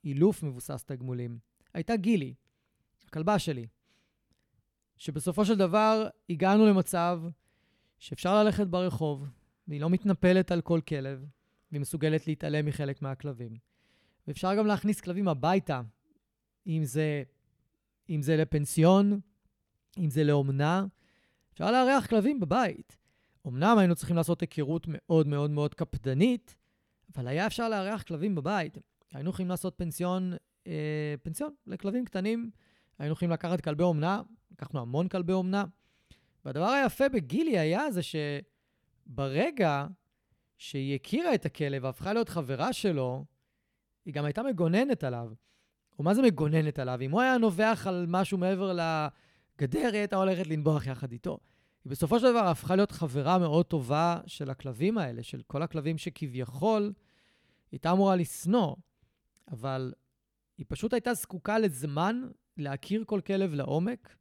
מבוסס תגמולים, הייתה גילי, הכלבה שלי, שבסופו של דבר הגענו למצב שאפשר ללכת ברחוב, והיא לא מתנפלת על כל כלב, והיא מסוגלת להתעלם מחלק מהכלבים. ואפשר גם להכניס כלבים הביתה, אם זה אם זה לפנסיון, אם זה לאומנה. אפשר לארח כלבים בבית. אמנם היינו צריכים לעשות היכרות מאוד מאוד מאוד קפדנית, אבל היה אפשר לארח כלבים בבית. היינו יכולים לעשות פנסיון, אה, פנסיון, לכלבים קטנים, היינו יכולים לקחת כלבי אומנה, לקחנו המון כלבי אומנה. והדבר היפה בגילי היה זה שברגע שהיא הכירה את הכלב והפכה להיות חברה שלו, היא גם הייתה מגוננת עליו. או מה זה מגוננת עליו? אם הוא היה נובח על משהו מעבר לגדר, היא הייתה הולכת לנבוח יחד איתו. היא בסופו של דבר הפכה להיות חברה מאוד טובה של הכלבים האלה, של כל הכלבים שכביכול היא הייתה אמורה לשנוא, אבל היא פשוט הייתה זקוקה לזמן להכיר כל כלב לעומק.